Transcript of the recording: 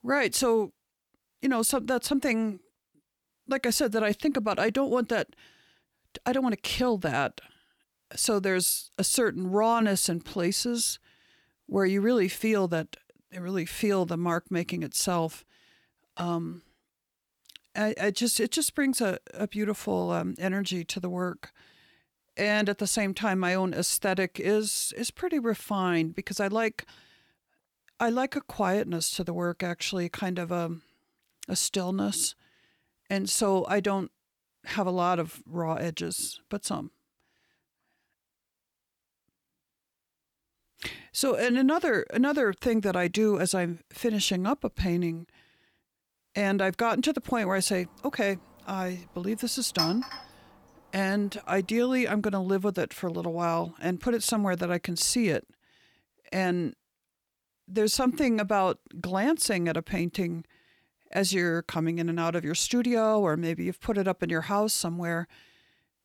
right? So, you know, so that's something like I said that I think about. I don't want that. I don't want to kill that. So there's a certain rawness in places where you really feel that you really feel the mark making itself. Um, it I just it just brings a a beautiful um, energy to the work and at the same time my own aesthetic is, is pretty refined because i like i like a quietness to the work actually kind of a a stillness and so i don't have a lot of raw edges but some so and another another thing that i do as i'm finishing up a painting and i've gotten to the point where i say okay i believe this is done and ideally, I'm going to live with it for a little while and put it somewhere that I can see it. And there's something about glancing at a painting as you're coming in and out of your studio, or maybe you've put it up in your house somewhere